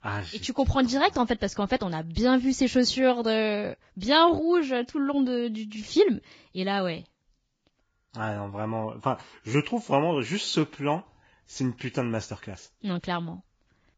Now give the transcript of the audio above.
Ah, et tu comprends trop... direct, en fait, parce qu'en fait, on a bien vu ses chaussures de bien rouges tout le long de, du, du film. Et là, ouais. Ah non, vraiment. Enfin, je trouve vraiment juste ce plan, c'est une putain de masterclass. Non, clairement.